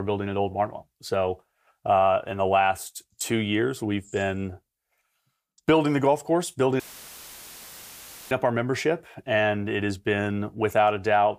building at Old Barnwell. So, uh, in the last two years, we've been building the golf course, building up our membership, and it has been without a